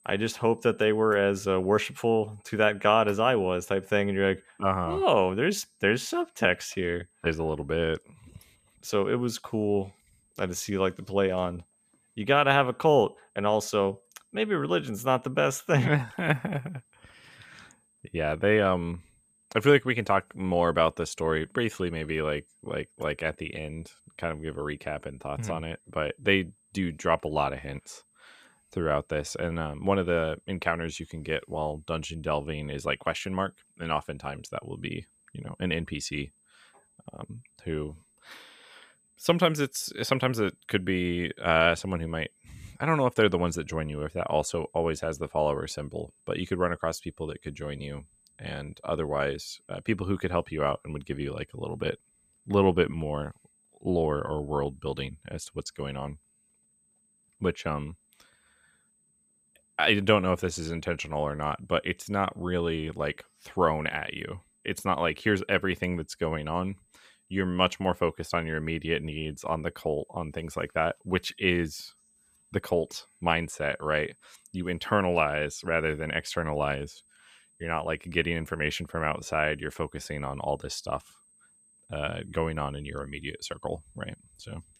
I just hope that they were as uh, worshipful to that god as I was type thing. And you're like, uh-huh. Oh, there's there's subtext here, there's a little bit. So it was cool. I just see like the play on you gotta have a cult and also maybe religion's not the best thing. yeah, they um I feel like we can talk more about the story briefly, maybe like like like at the end, kind of give a recap and thoughts mm-hmm. on it. But they do drop a lot of hints throughout this. And um, one of the encounters you can get while dungeon delving is like question mark, and oftentimes that will be, you know, an NPC um, who sometimes it's sometimes it could be uh, someone who might I don't know if they're the ones that join you or if that also always has the follower symbol but you could run across people that could join you and otherwise uh, people who could help you out and would give you like a little bit a little bit more lore or world building as to what's going on which um I don't know if this is intentional or not but it's not really like thrown at you it's not like here's everything that's going on. You're much more focused on your immediate needs, on the cult, on things like that, which is the cult mindset, right? You internalize rather than externalize. You're not like getting information from outside. You're focusing on all this stuff uh, going on in your immediate circle, right? So